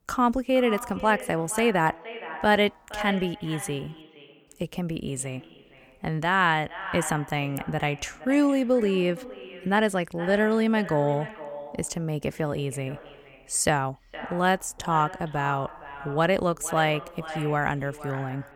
complicated it's complex i will say that but it can be easy it can be easy and that is something that i truly believe and that is like literally my goal is to make it feel easy so let's talk about what it looks like if you are under fueling